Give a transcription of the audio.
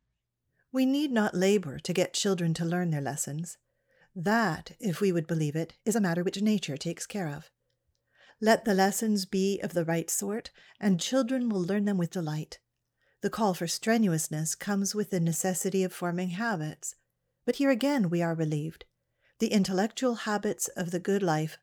We need not labor to get children to learn their lessons. That, if we would believe it, is a matter which nature takes care of. Let the lessons be of the right sort, and children will learn them with delight. The call for strenuousness comes with the necessity of forming habits. But here again we are relieved. The intellectual habits of the good life